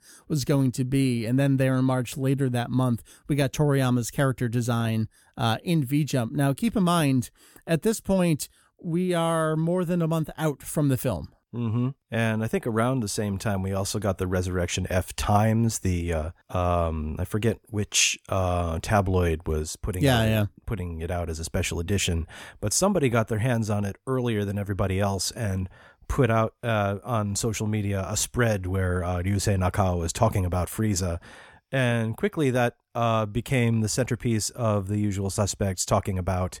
was going to be. And then there in March later that month, we got Toriyama's character design uh, in V Jump. Now keep in mind, at this point, we are more than a month out from the film. Mm-hmm. And I think around the same time, we also got the Resurrection F Times, the uh, um, I forget which uh, tabloid was putting yeah, in, yeah. putting it out as a special edition, but somebody got their hands on it earlier than everybody else and put out uh, on social media a spread where uh, Ryusei Nakao was talking about Frieza. And quickly that uh, became the centerpiece of the usual suspects talking about